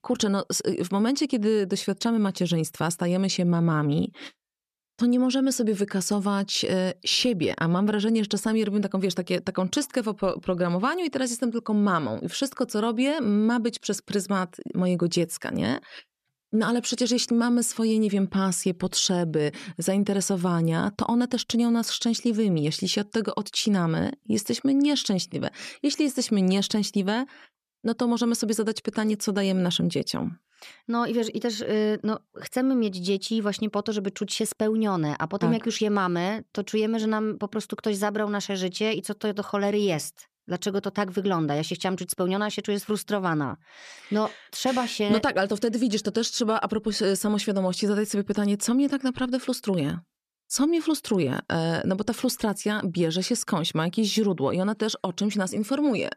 kurczę, no, w momencie, kiedy doświadczamy macierzyństwa, stajemy się mamami. To nie możemy sobie wykasować siebie. A mam wrażenie, że czasami robimy taką wiesz, takie, taką czystkę w oprogramowaniu, i teraz jestem tylko mamą, i wszystko, co robię, ma być przez pryzmat mojego dziecka, nie? No ale przecież, jeśli mamy swoje, nie wiem, pasje, potrzeby, zainteresowania, to one też czynią nas szczęśliwymi. Jeśli się od tego odcinamy, jesteśmy nieszczęśliwe. Jeśli jesteśmy nieszczęśliwe, no to możemy sobie zadać pytanie, co dajemy naszym dzieciom no i wiesz i też no, chcemy mieć dzieci właśnie po to żeby czuć się spełnione a potem tak. jak już je mamy to czujemy że nam po prostu ktoś zabrał nasze życie i co to do cholery jest dlaczego to tak wygląda ja się chciałam czuć spełniona a się czuję frustrowana. no trzeba się no tak ale to wtedy widzisz to też trzeba a propos samoświadomości zadać sobie pytanie co mnie tak naprawdę frustruje co mnie frustruje? No bo ta frustracja bierze się skądś, ma jakieś źródło i ona też o czymś nas informuje.